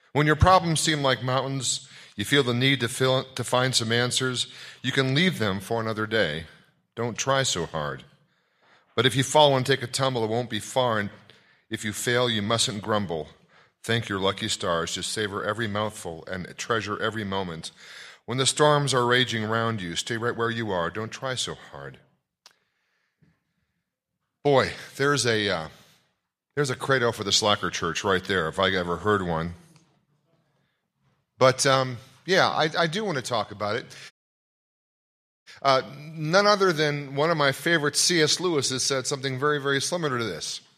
When your problems seem like mountains, you feel the need to, fill it, to find some answers, you can leave them for another day. Don't try so hard. But if you fall and take a tumble, it won't be far. And if you fail, you mustn't grumble. Thank your lucky stars. Just savor every mouthful and treasure every moment. When the storms are raging around you, stay right where you are. Don't try so hard. Boy, there's a. Uh, there's a credo for the Slacker Church right there, if I ever heard one. But, um, yeah, I, I do want to talk about it. Uh, none other than one of my favorite C.S. Lewis has said something very, very similar to this.